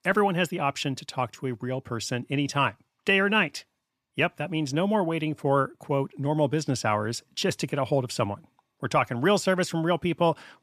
everyone has the option to talk to a real person anytime, day or night. Yep, that means no more waiting for quote normal business hours just to get a hold of someone. We're talking real service from real people.